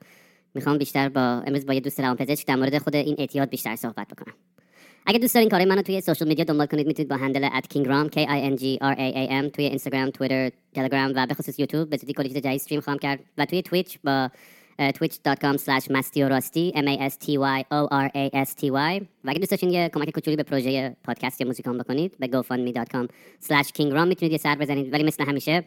میخوام بیشتر با امروز با یه دوست روان پزشک در مورد خود این اعتیاد بیشتر صحبت بکنم اگر دوست دارین کارهای منو توی سوشل میدیا دنبال کنید میتونید با هندل ات کینگرام k i n g r a a m توی اینستاگرام تویتر تلگرام و به خصوص یوتیوب به زودی کلی جایی ستریم خواهم کرد و توی, توی تویچ با twitch.com slash mastiorosti m-a-s-t-y-o-r-a-s-t-y و اگر دوست داشتین یه کمک کوچولی به پروژه پادکست یا موزیکام بکنید به gofundme.com کینگ رام میتونید یه سر بزنید ولی مثل همیشه